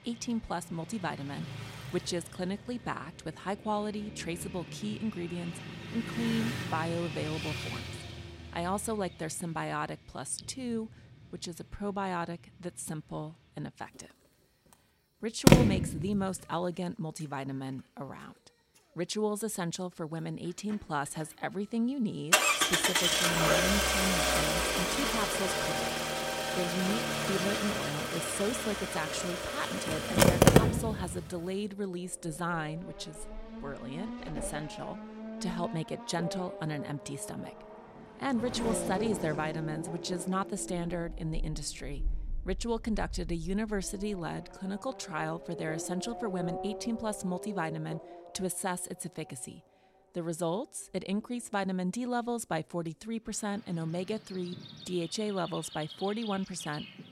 18 Plus multivitamin, which is clinically backed with high quality, traceable key ingredients in clean, bioavailable forms. I also like their Symbiotic Plus 2, which is a probiotic that's simple and effective. Ritual makes the most elegant multivitamin around. Ritual's Essential for Women 18 Plus has everything you need, specifically nine key nutrients, in two capsules per day. Their unique belitin oil is so slick it's actually patented, and their capsule has a delayed-release design, which is brilliant and essential, to help make it gentle on an empty stomach. And Ritual studies their vitamins, which is not the standard in the industry. Ritual conducted a university-led clinical trial for their Essential for Women 18 Plus Multivitamin to assess its efficacy. The results? It increased vitamin D levels by 43% and omega 3 DHA levels by